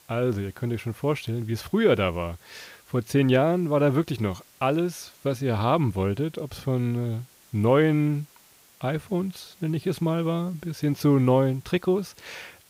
Also, ihr könnt euch schon vorstellen, wie es früher da war. Vor zehn Jahren war da wirklich noch alles, was ihr haben wolltet, ob es von äh, neuen iPhones, nenne ich es mal, war, bis hin zu neuen Trikots.